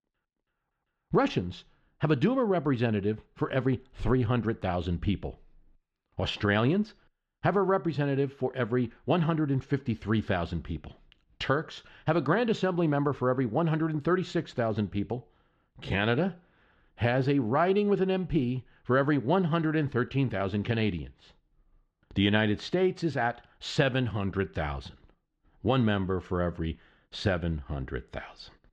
Russians have a Duma representative for every 300,000 people, Australians have a representative for every 153,000 people. Turks have a Grand Assembly member for every 136,000 people. Canada has a riding with an MP for every 113,000 Canadians. The United States is at 700,000, one member for every 700,000.